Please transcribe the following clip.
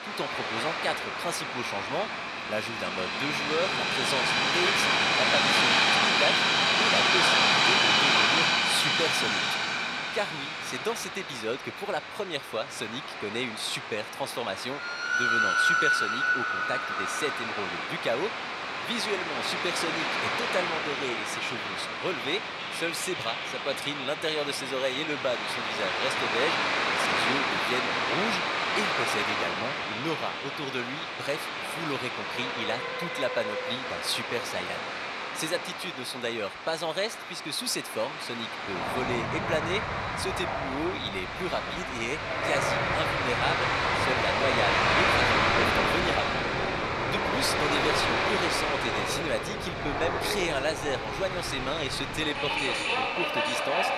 tout en proposant quatre principaux changements, l'ajout d'un mode de joueur, la présence de Tails, l'apparition du Spin Dash et la possibilité de devenir Super Sonic. Car oui, c'est dans cet épisode que pour la première fois Sonic connaît une super transformation, devenant Super Sonic au contact des 7 émeraudes du chaos. Visuellement, Super Sonic est totalement doré et ses cheveux sont relevés, seuls ses bras, sa poitrine, l'intérieur de ses oreilles et le bas de son visage restent beige et ses yeux deviennent rouges. Et il possède également une aura autour de lui. Bref, vous l'aurez compris, il a toute la panoplie d'un Super Saiyan. Ses aptitudes ne sont d'ailleurs pas en reste puisque sous cette forme, Sonic peut voler et planer, sauter plus haut, il est plus rapide et est quasi invulnérable. Seule la noyade et l'écrasement peuvent en venir à bout. De plus, dans des versions plus récentes et des cinématiques, il peut même créer un laser en joignant ses mains et se téléporter sur de courtes distances.